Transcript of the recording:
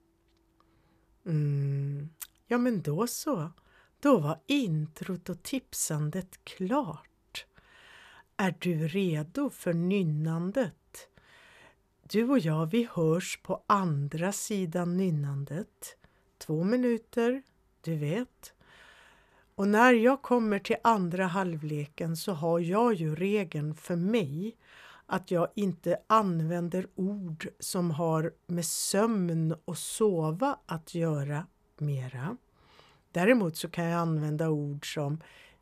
Mm. Ja, men då så. Då var introt och tipsandet klart. Är du redo för nynnandet? Du och jag, vi hörs på andra sidan nynnandet. Två minuter, du vet. Och när jag kommer till andra halvleken så har jag ju regeln för mig att jag inte använder ord som har med sömn och sova att göra mera. Däremot så kan jag använda ord som